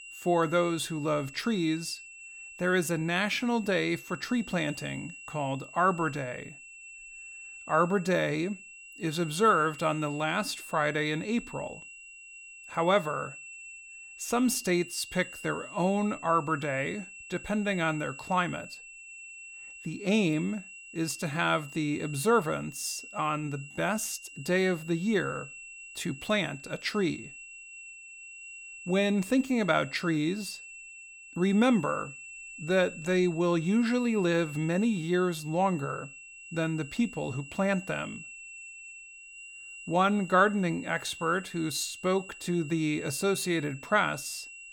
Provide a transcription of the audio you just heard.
For those who love trees, there is a national day for tree planting called Arbor Day. Arbor Day is observed on the last Friday in April. However, some states pick their own Arbor Day depending on their climate. The aim is to have the observance on the best day of the year to plant a tree. When thinking about trees, remember that they will usually live many years longer than the people who plant them. One gardening expert who spoke to the Associated Press